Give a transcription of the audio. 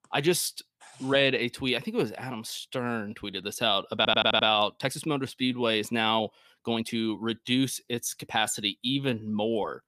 I just read a tweet, I think it was Adam Stern tweeted this out about Texas Motor Speedway is now going to reduce its capacity even more.